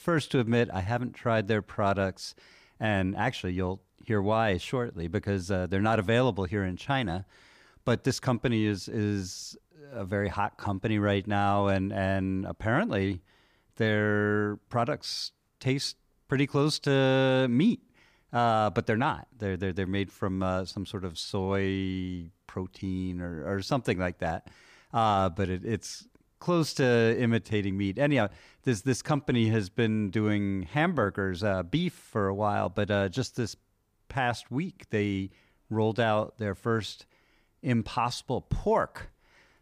first to admit I haven't tried their products. And actually, you'll hear why shortly, because uh, they're not available here in China. But this company is is a very hot company right now, and and apparently their products taste pretty close to meat, uh, but they're not. They're, they're, they're made from uh, some sort of soy protein or, or something like that. Uh, but it, it's close to imitating meat. anyhow, this, this company has been doing hamburgers, uh, beef for a while, but uh, just this past week, they rolled out their first Impossible pork